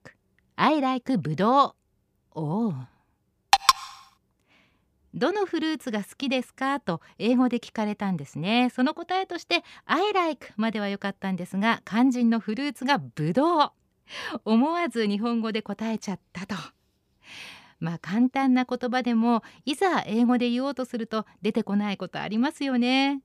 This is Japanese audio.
おお。どのフルーツが好きででですすかかと英語で聞かれたんですねその答えとして「I like」までは良かったんですが肝心のフルーツが「ぶどう」思わず日本語で答えちゃったとまあ簡単な言葉でもいざ英語で言おうとすると出てこないことありますよね